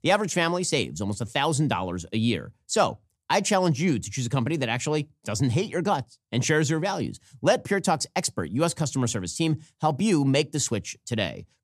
The average family saves almost $1,000 a year. So... I challenge you to choose a company that actually doesn't hate your guts and shares your values. Let Pure Talk's expert U.S. customer service team help you make the switch today.